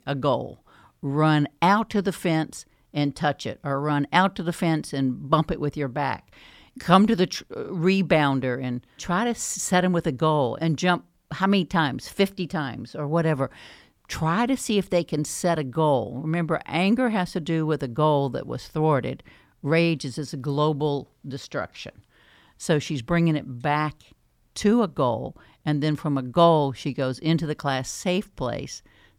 a goal. Run out to the fence and touch it, or run out to the fence and bump it with your back. Come to the tr- rebounder and try to s- set him with a goal and jump how many times, 50 times, or whatever. Try to see if they can set a goal. Remember, anger has to do with a goal that was thwarted, rage is a global destruction. So she's bringing it back to a goal and then from a goal she goes into the class safe place